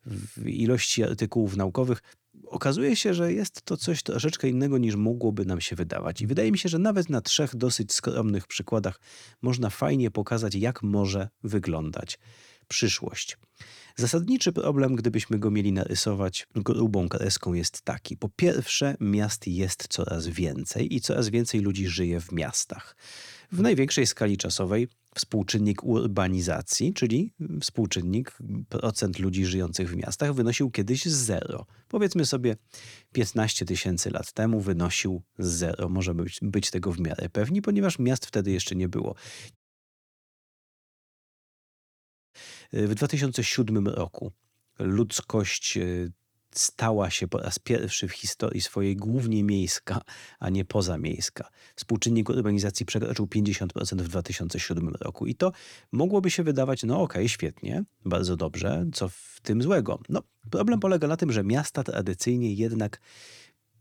w ilości artykułów naukowych, okazuje się, że jest to coś troszeczkę innego niż mogłoby nam się wydawać. I wydaje mi się, że nawet na trzech dosyć skromnych przykładach można fajnie pokazać, jak może wyglądać przyszłość. Zasadniczy problem, gdybyśmy go mieli narysować grubą kreską, jest taki. Po pierwsze, miast jest coraz więcej i coraz więcej ludzi żyje w miastach. W największej skali czasowej Współczynnik urbanizacji, czyli współczynnik procent ludzi żyjących w miastach, wynosił kiedyś 0. Powiedzmy sobie, 15 tysięcy lat temu wynosił zero. Możemy być, być tego w miarę pewni, ponieważ miast wtedy jeszcze nie było. Dzisiaj 2007 roku ludzkość, Stała się po raz pierwszy w historii swojej głównie miejska, a nie pozamiejska. Współczynnik urbanizacji przekroczył 50% w 2007 roku. I to mogłoby się wydawać, no ok świetnie, bardzo dobrze, co w tym złego. No, problem polega na tym, że miasta tradycyjnie jednak